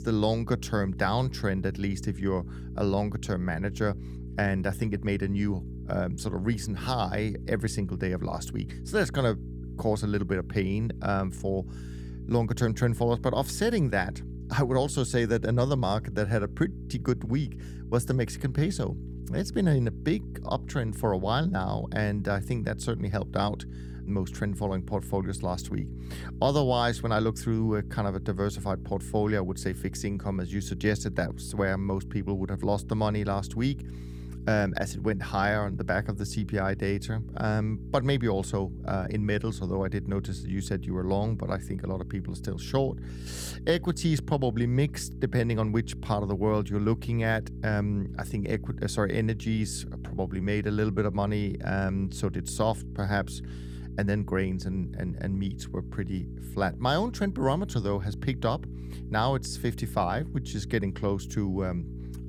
the longer term downtrend. At least if you're a longer term manager, and I think it made a new um, sort of recent high every single day of last week. So that's going to cause a little bit of pain um, for longer term trend followers. But offsetting that, I would also say that another market that had a pretty good week was the Mexican peso. It's been in a big uptrend for a while now, and I think that certainly helped out most trend following portfolios last week. Otherwise, when I look through a kind of a diversified portfolio, I would say fixed income, as you suggested, that's where most people would have lost the money last week. Um, as it went higher on the back of the CPI data, um, but maybe also uh, in metals, although I did notice that you said you were long, but I think a lot of people are still short. Equity is probably mixed, depending on which part of the world you're looking at. Um, I think equi- sorry, energies probably made a little bit of money, um, so did soft, perhaps, and then grains and, and, and meats were pretty flat. My own trend barometer, though, has picked up. Now it's 55, which is getting close to... Um,